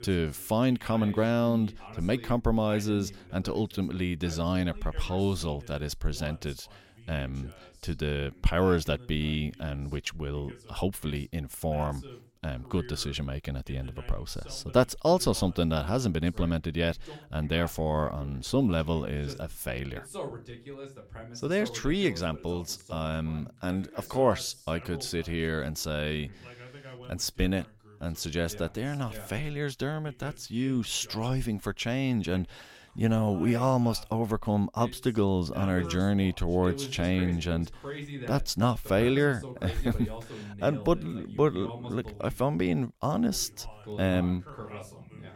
to find common ground, to make compromises, and to ultimately design a proposal that is presented um, to the powers that be, and which will hopefully inform. Um, good decision making at the end of a process. So that's also something that hasn't been implemented yet, and therefore, on some level, is a failure. So there's three examples. Um, and of course, I could sit here and say, and spin it, and suggest that they're not failures, Dermot. That's you striving for change, and you know we all must overcome obstacles on our journey towards change, and. That's not failure and but but look, if I'm being honest, um,